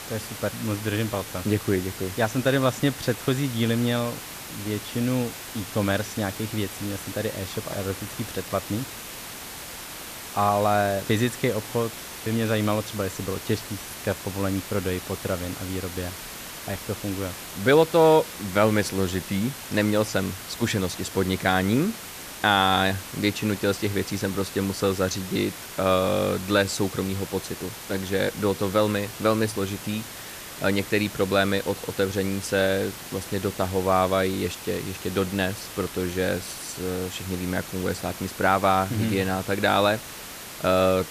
To je super, moc držím palce. Děkuji, děkuji. Já jsem tady vlastně předchozí díly měl většinu e-commerce nějakých věcí, měl jsem tady e-shop a erotický předplatný, ale fyzický obchod by mě zajímalo třeba, jestli bylo těžký získat povolení v prodeji potravin a výrobě. A jak to funguje? Bylo to velmi složitý. Neměl jsem zkušenosti s podnikáním, a většinu těch, z těch věcí jsem prostě musel zařídit uh, dle soukromého pocitu. Takže bylo to velmi, velmi složité. Uh, Některé problémy od otevření se vlastně dotahovávají ještě, ještě dodnes, protože s uh, všichni víme, jak funguje státní zpráva, hmm. hygiena a tak dále.